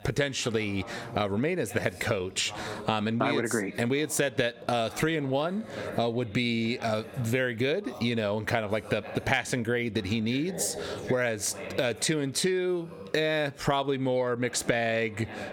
potentially uh, remain as the head coach. Um, and we I had, would agree. And we had said that uh, three and one uh, would be uh very good, you know, and kind of like the, the passing grade that he needs. Whereas uh, two and two, eh, probably more mixed bag.